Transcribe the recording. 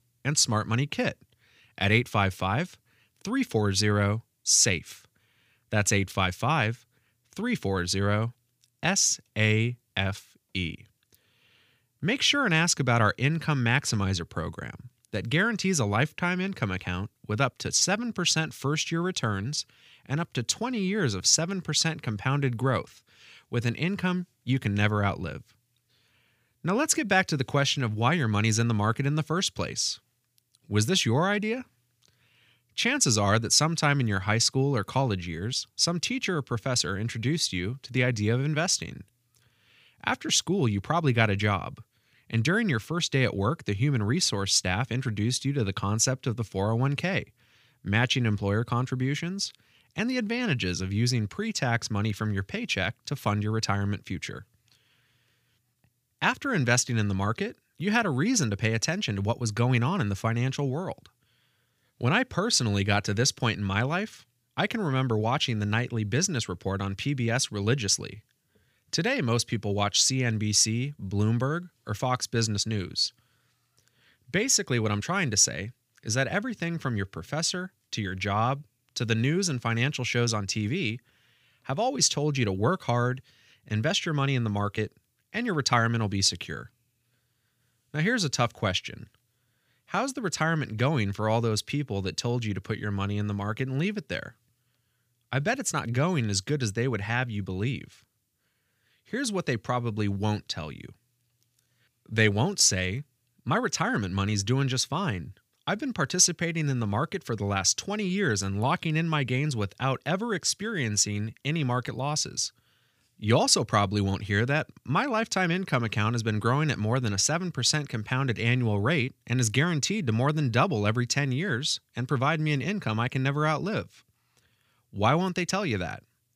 and smart money kit at 855-340-SAFE. That's 855-340-S-A-F-E. Make sure and ask about our Income Maximizer program that guarantees a lifetime income account with up to 7% first-year returns and up to 20 years of 7% compounded growth with an income you can never outlive. Now let's get back to the question of why your money's in the market in the first place. Was this your idea? Chances are that sometime in your high school or college years, some teacher or professor introduced you to the idea of investing. After school, you probably got a job, and during your first day at work, the human resource staff introduced you to the concept of the 401k, matching employer contributions, and the advantages of using pre tax money from your paycheck to fund your retirement future. After investing in the market, you had a reason to pay attention to what was going on in the financial world. When I personally got to this point in my life, I can remember watching the Nightly Business Report on PBS religiously. Today, most people watch CNBC, Bloomberg, or Fox Business News. Basically, what I'm trying to say is that everything from your professor to your job to the news and financial shows on TV have always told you to work hard, invest your money in the market, and your retirement will be secure. Now, here's a tough question. How's the retirement going for all those people that told you to put your money in the market and leave it there? I bet it's not going as good as they would have you believe. Here's what they probably won't tell you. They won't say, My retirement money's doing just fine. I've been participating in the market for the last 20 years and locking in my gains without ever experiencing any market losses. You also probably won't hear that my lifetime income account has been growing at more than a 7% compounded annual rate and is guaranteed to more than double every 10 years and provide me an income I can never outlive. Why won't they tell you that?